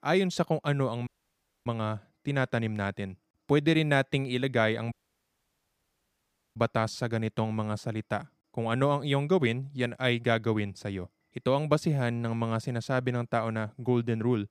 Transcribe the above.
ayon sa kung ano ang mga tinatanim natin. Pwede rin nating ilagay ang batas sa ganitong mga salita. Kung ano ang iyong gawin, yan ay gagawin sa iyo. Ito ang basihan ng mga sinasabi ng tao na golden rule.